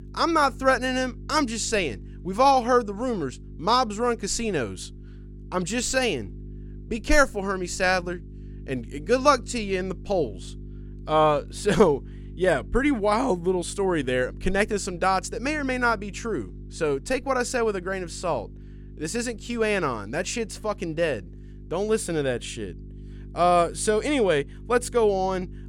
I'm not threatening him. I'm just saying. We've all heard the rumors. Mobs run casinos. I'm just saying. Be careful, Hermie Sadler. And good luck to you in the polls. Uh, so yeah, pretty wild little story there. Connected some dots that may or may not be true. So take what I said with a grain of salt. This isn't QAnon. That shit's fucking dead. Don't listen to that shit. Uh so anyway, let's go on.